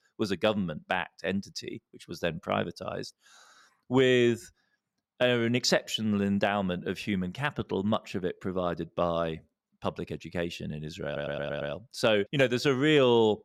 was a government backed entity, which was then privatized, with an exceptional endowment of human capital, much of it provided by public education in Israel. So, you know, there's a real.